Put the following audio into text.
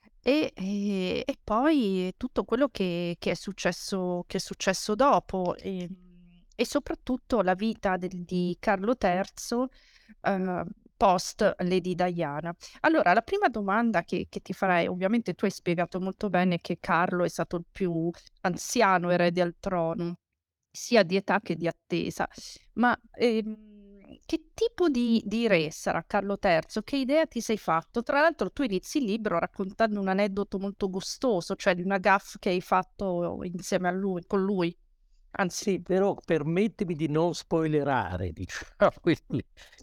e, e poi tutto quello che, che, è, successo, che è successo dopo e, e soprattutto la vita del, di Carlo III uh, post Lady Diana. Allora la prima domanda che, che ti farei, ovviamente tu hai spiegato molto bene che Carlo è stato il più anziano erede al trono. Sia di età che di attesa. Ma eh, che tipo di, di re sarà Carlo III? Che idea ti sei fatto? Tra l'altro, tu inizi il libro raccontando un aneddoto molto gustoso, cioè di una GAF che hai fatto insieme a lui. Con lui. anzi sì, però permettimi di non spoilerare diciamo,